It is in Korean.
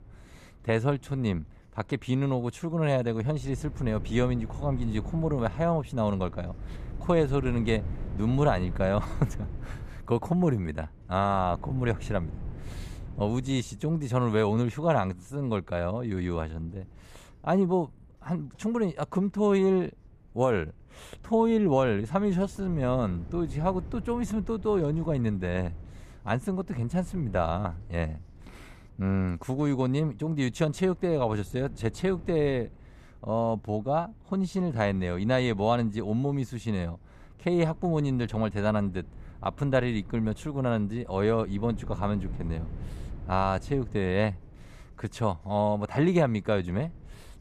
대설초님, 밖에 비는 오고 출근을 해야 되고 현실이 슬프네요. 비염인지 코감기인지 콧물은 왜 하염없이 나오는 걸까요? 코에 소르는 게 눈물 아닐까요? 그거 콧물입니다. 아, 콧물이 확실합니다. 어, 우지씨, 쫑디, 저는 왜 오늘 휴가를 안쓴 걸까요? 유유하셨는데. 아니, 뭐, 한, 충분히, 아, 금, 토, 일, 월. 토, 일, 월. 3일 쉬었으면 또이 하고 또좀 있으면 또또 연휴가 있는데. 안쓴 것도 괜찮습니다. 예. 음, 9925님, 종디 유치원 체육대회 가보셨어요? 제 체육대회, 어, 보가 혼신을 다했네요. 이 나이에 뭐 하는지 온몸이 쑤시네요. K 학부모님들 정말 대단한 듯, 아픈 다리를 이끌며 출근하는지, 어여, 이번 주가 가면 좋겠네요. 아, 체육대회. 그쵸. 어, 뭐달리기 합니까, 요즘에?